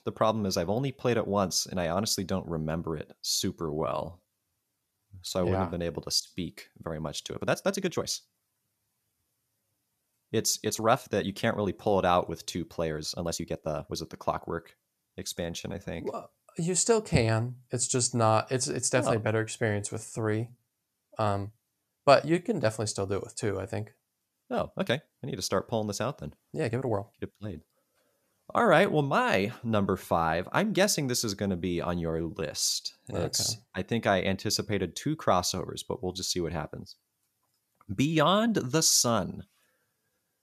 The problem is I've only played it once and I honestly don't remember it super well. So I yeah. wouldn't have been able to speak very much to it. But that's that's a good choice. It's, it's rough that you can't really pull it out with two players unless you get the was it the clockwork expansion i think well you still can it's just not it's, it's definitely no. a better experience with three um, but you can definitely still do it with two i think oh okay i need to start pulling this out then yeah give it a whirl get played. all right well my number five i'm guessing this is going to be on your list okay. it's, i think i anticipated two crossovers but we'll just see what happens beyond the sun